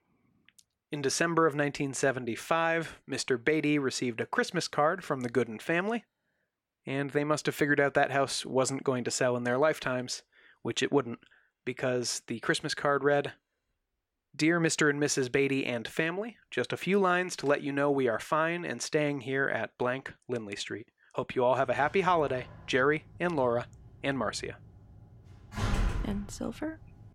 In December of 1975, Mr. Beatty received a Christmas card from the Gooden family, and they must have figured out that house wasn't going to sell in their lifetimes, which it wouldn't, because the Christmas card read Dear Mr. and Mrs. Beatty and family, just a few lines to let you know we are fine and staying here at Blank Lindley Street. Hope you all have a happy holiday, Jerry and Laura and Marcia. And Silver?